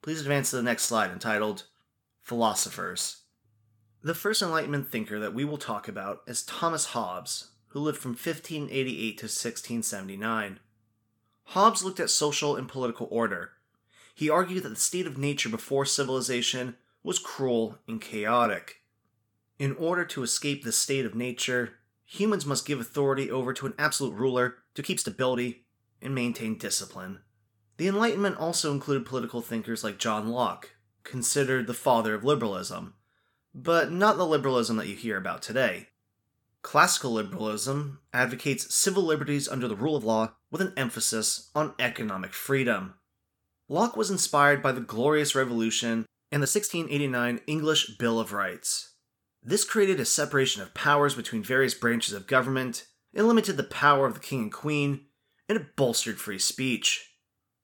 Please advance to the next slide entitled Philosophers. The first Enlightenment thinker that we will talk about is Thomas Hobbes, who lived from 1588 to 1679. Hobbes looked at social and political order. He argued that the state of nature before civilization was cruel and chaotic. In order to escape the state of nature, humans must give authority over to an absolute ruler to keep stability and maintain discipline. The Enlightenment also included political thinkers like John Locke, considered the father of liberalism, but not the liberalism that you hear about today. Classical liberalism advocates civil liberties under the rule of law with an emphasis on economic freedom. Locke was inspired by the Glorious Revolution and the 1689 English Bill of Rights. This created a separation of powers between various branches of government, it limited the power of the king and queen, and it bolstered free speech.